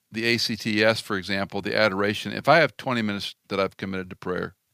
The ACTS, for example, the adoration, if I have 20 minutes that I've committed to prayer